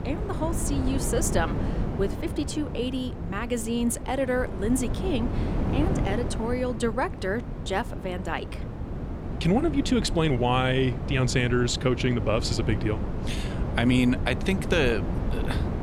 and the whole cu system with 5280 magazine's editor lindsay king and editorial director jeff van dyke. can one of you two explain why dion sanders coaching the buffs is a big deal. I mean, I think